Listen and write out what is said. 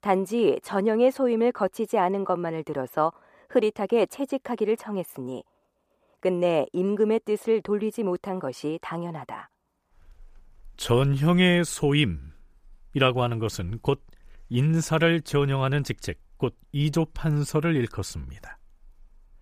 단지 전형의 소임을 거치지 않은 것만을 들어서 흐릿하게 채직하기를 청했으니 끝내 임금의 뜻을 돌리지 못한 것이 당연하다. 전형의 소임이라고 하는 것은 곧 인사를 전형하는 직책, 곧 이조판서를 일컫습니다.